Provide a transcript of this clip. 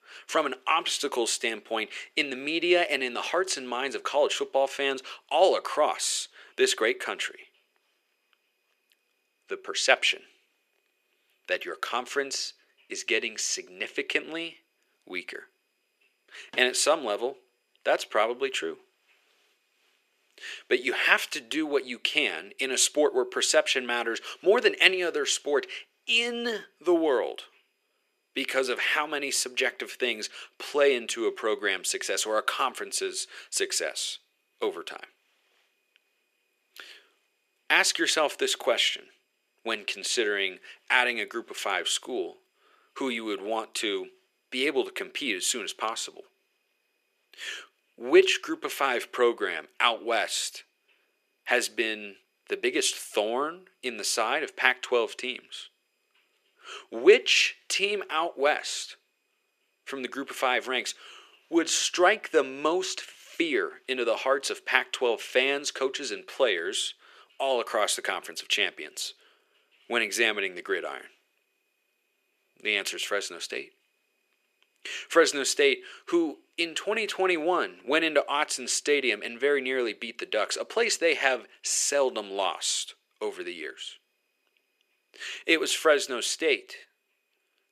from an obstacle standpoint in the media and in the hearts and minds of college football fans all across this great country? The perception that your conference. Is getting significantly weaker. And at some level, that's probably true. But you have to do what you can in a sport where perception matters more than any other sport in the world because of how many subjective things play into a program's success or a conference's success over time. Ask yourself this question when considering adding a group of five school. Who you would want to be able to compete as soon as possible? Which Group of Five program out West has been the biggest thorn in the side of Pac 12 teams? Which team out West from the Group of Five ranks would strike the most fear into the hearts of Pac 12 fans, coaches, and players all across the Conference of Champions when examining the gridiron? The answer is Fresno State. Fresno State, who in 2021 went into Ottson Stadium and very nearly beat the Ducks, a place they have seldom lost over the years. It was Fresno State